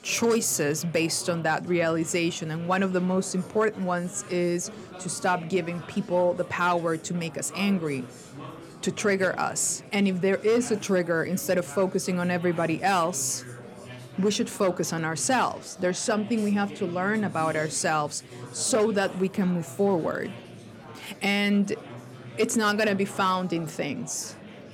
choices based on that realization. And one of the most important ones is to stop giving people the power to make us angry, to trigger us. And if there is a trigger, instead of focusing on everybody else, we should focus on ourselves. There's something we have to learn about ourselves so that we can move forward. And it's not going to be found in things.